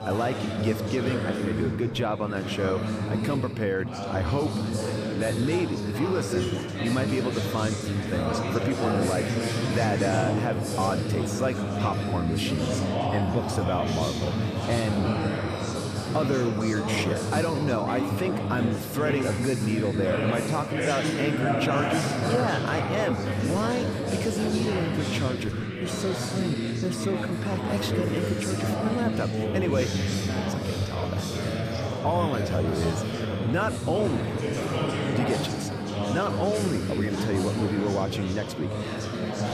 I like gift giving. I think I do a good job on that show. I come prepared. I hope that maybe if you listen, you might be able to find some things for people in your life that uh, have odd tastes, like popcorn machines and books about Marvel. And other weird shit. I don't know. I think I'm threading a good needle there. Am I talking about anchor chargers? Yeah, I am. Why? Because you need an anchor charger. They're so slim, they're so compact. I actually got an anchor charger for my laptop. Anyway, let's not get into all that. All I want to tell you is not only do you get Jason, not only are we going to tell you what movie we're watching next week.